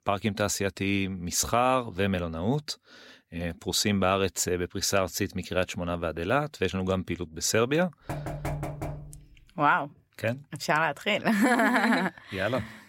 פארקים תעשייתיים מסחר ומלונאות פרוסים בארץ בפריסה ארצית מקריית שמונה ועד אילת ויש לנו גם פעילות בסרביה. וואו כן? אפשר להתחיל יאללה